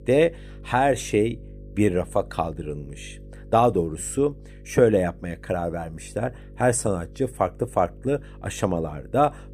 her şey bir rafa kaldırılmış. Daha doğrusu şöyle yapmaya karar vermişler. Her sanatçı farklı farklı aşamalarda